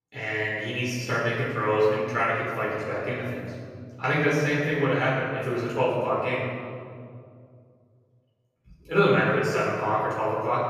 and he needs to start making throws and trying to get the Vikings back into things. I think that same thing would have happened if it was a twelve o'clock game. It doesn't matter if it's seven o'clock or twelve o'clock.